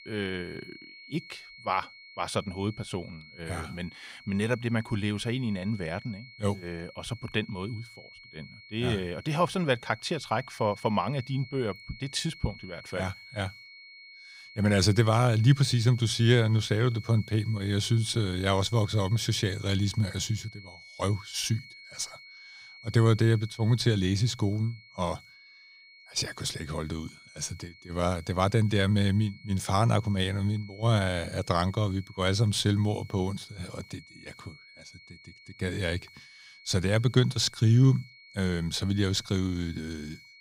øh, ikke var var sådan hovedpersonen. Øh, ja. Men netop det, man kunne leve sig ind i en anden verden, ikke? Øh, og så på den måde udforske den. Det, ja, ja. Og det har også været et karaktertræk for, for mange af dine bøger på det tidspunkt i hvert fald. Ja, ja. Jamen altså, det var lige præcis, som du siger, nu sagde du det på en tema, og jeg synes, jeg er også vokset op med social realisme, og jeg synes, at det var røvsygt, altså. Og det var det, jeg blev tvunget til at læse i skolen. og Altså, jeg kunne slet ikke holde det ud. Altså, det, det, var, det var den der med min, min far er narkoman, og min mor er, er dranker, og vi begår alle sammen selvmord på onsdag. Og det, det jeg kunne, altså, det, det, det gad jeg ikke. Så da jeg begyndte at skrive, øh, så ville jeg jo skrive øh,